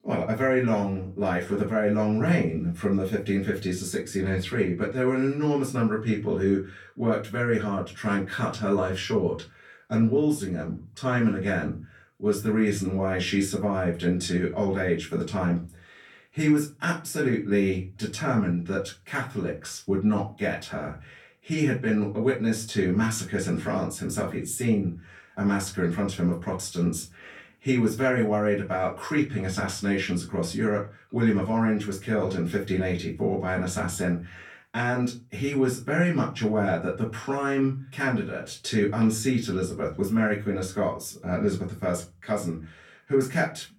well, a very long life with a very long reign from the 1550s to 1603. But there were an enormous number of people who worked very hard to try and cut her life short. And Walsingham, time and again, was the reason why she survived into old age for the time he was absolutely determined that catholics would not get her he had been a witness to massacres in france himself he had seen a massacre in front of him of protestants he was very worried about creeping assassinations across europe william of orange was killed in 1584 by an assassin and he was very much aware that the prime candidate to unseat Elizabeth was Mary Queen of Scots, uh, Elizabeth I's cousin, who was kept